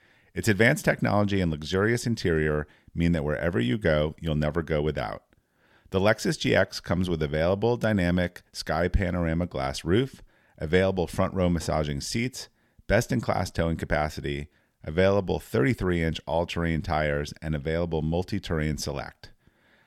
Its advanced technology and luxurious interior mean that wherever you go, you'll never go without. The Lexus GX comes with available dynamic sky panorama glass roof, available front row massaging seats, best in class towing capacity, available 33 inch all terrain tires, and available multi terrain select.